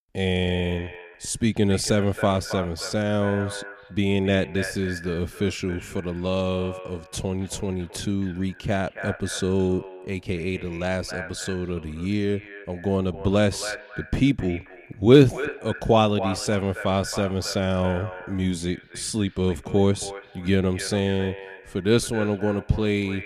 And speaking of 757 Sounds, being that this is the official for the love of 2022 recap episode, aka the last episode of the year, i'm going to bless the people with a quality 757 sound music sleeper of course. you get what i'm saying? for this one, i'm going to play